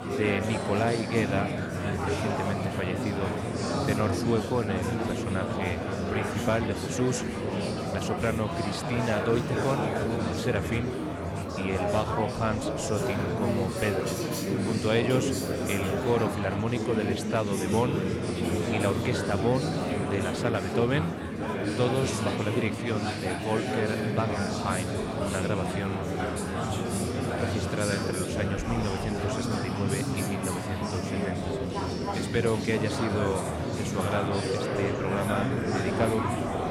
de Nicolai Gueda, el recientemente fallecido tenor sueco, en el personaje principal de Jesús, la soprano Cristina Deutekon como el Serafín y el bajo Hans Sotting como Pedro. Junto a ellos, el coro filarmónico del Estado de Bonn y la Orquesta Bonn de la Sala Beethoven, todos bajo la dirección de Volker Wagenheim, en una grabación registrada entre los años 1969 y 1970. Espero que haya sido de su agrado este programa dedicado